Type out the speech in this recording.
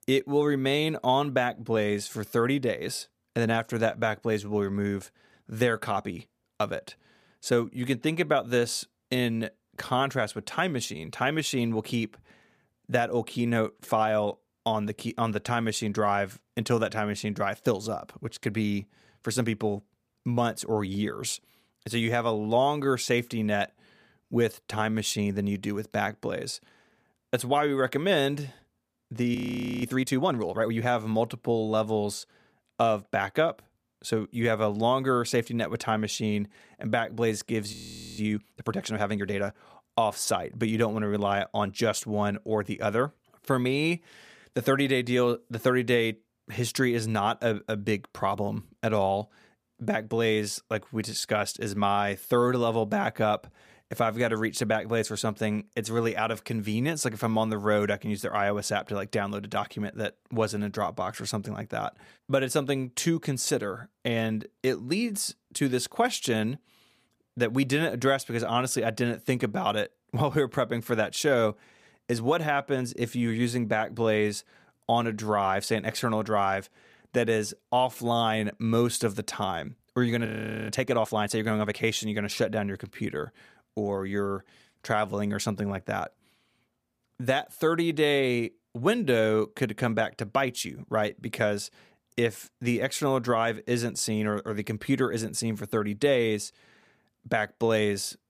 It will remain on Backblaze for 30 days, and then after that, Backblaze will remove their copy of it. So you can think about this in contrast with Time Machine. Time Machine will keep that old keynote file on the key, on the Time Machine drive until that Time Machine drive fills up, which could be for some people months or years. And so you have a longer safety net with time machine than you do with backblaze that's why we recommend the 3-2-1 rule right where you have multiple levels of backup so you have a longer safety net with time machine and backblaze gives you the protection of having your data offsite but you don't want to rely on just one or the other for me the 30-day deal the 30-day history is not a, a big problem at all backblaze like we discussed is my third level backup if I've got to reach the Backblaze for something, it's really out of convenience. Like if I'm on the road, I can use their iOS app to like download a document that wasn't a Dropbox or something like that. But it's something to consider. And it leads to this question that we didn't address because honestly, I didn't think about it while we were prepping for that show. Is what happens if you're using Backblaze on a drive, say an external drive that is offline most of the time? Or you're gonna take it offline, say you're going on vacation, you're gonna shut down your computer. Or you're traveling or something like that, that 30 day window could come back to bite you, right? Because if the external drive isn't seen or, or the computer isn't seen for 30 days, Backblaze,